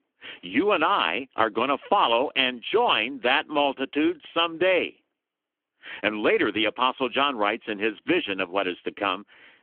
you and i are going to follow and join that multitude some day. and later the apostle john writes in his vision of what is to come